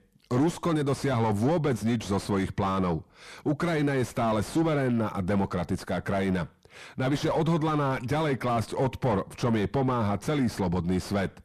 Rusko nedosiahlo vôbec nič zo svojich plánov. Ukrajina je stále suverénna a demokratická krajina. Navyše odhodlaná ďalej klásť odpor, v čom jej pomáha celý slobodný svet.